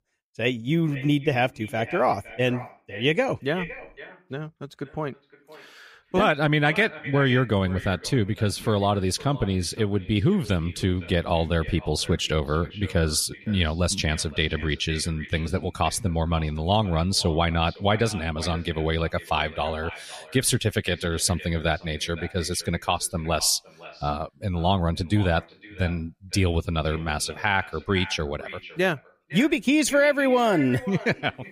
Say, you need to have two factor auth. And there you go. Yeah. No, yeah, that's a good point. But, but I mean, I get where you're going with that too, because for a lot of these companies, it would behoove them to get all their people switched over because, you know, less chance of data breaches and things that will cost them more money in the long run. So why not? Why doesn't Amazon give away like a $5 gift certificate or something of that nature? Because it's going to cost them less uh, in the long run to do that than deal with another massive hack or breach or whatever. Yeah. Yubi keys for everyone.